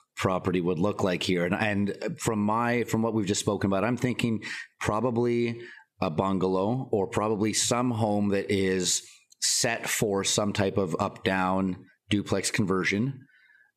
property would look like here and, and from my from what we've just spoken about i'm thinking probably a bungalow or probably some home that is Set for some type of up-down duplex conversion,